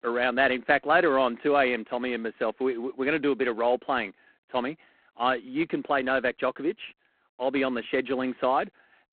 around that in fact later on 2am tommy and myself we're going to do a bit of role playing tommy you can play novak djokovic i'll be on the scheduling side